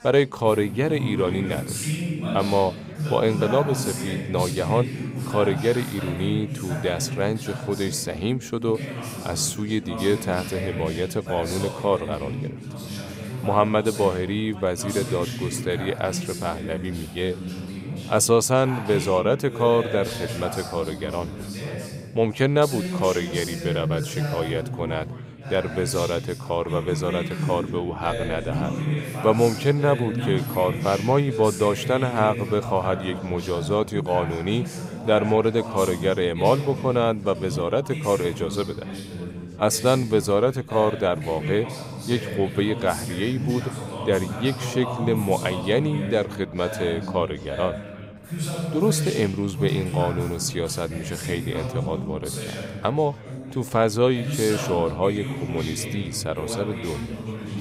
برای کارگر ایرانی نداشت. اما با انقلاب سفید ناگهان کارگر ایرانی تو دسترنج خودش سهم شد و از سوی دیگه تحت حمایت قانون کار قرار گرفت. محمد باهری وزیر دادگستری عصر پهلوی میگه اساسا وزارت کار در خدمت کارگران بود. ممکن نبود کارگری برود شکایت کند در وزارت کار و وزارت کار به او حق ندهد و ممکن نبود که کارفرمایی با داشتن حق بخواهد یک مجازاتی قانونی در مورد کارگر اعمال بکند و وزارت کار اجازه بدهد. اصلا وزارت کار در واقع یک قوه قهریه بود در یک شکل معینی در خدمت کارگران درست امروز به این قانون و سیاست میشه خیلی انتقاد وارد کرد اما تو فضایی که شعارهای کمونیستی سراسر دنیا